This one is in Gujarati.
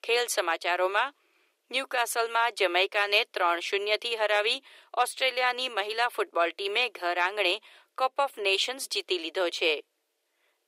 ખેલ સમાચારોમાં ન્યુકાસલમાં કાસલમાં જમૈકાને ત્રણ શૂન્યથી હરાવી ઓસ્ટ્રેલિયાની મહિલા ફૂટબોલ ટીમે ઘરઆંગણે કપ ઓફ નેશન્સ જીતી લીધો છે